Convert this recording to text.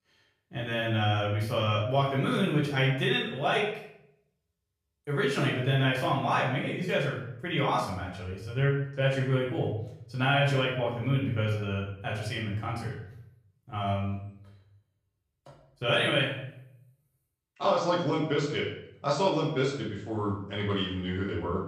And then uh we saw Walk the Moon, which I didn't like originally, but then I saw them live. I'm like, hey, these guys are pretty awesome, actually. So they're they're actually really cool. So now I actually like Walk the Moon because of the after seeing them in concert. Um. So anyway. Oh, it's like Limp Biscuit. I saw Limp Biscuit before anybody even knew who they were,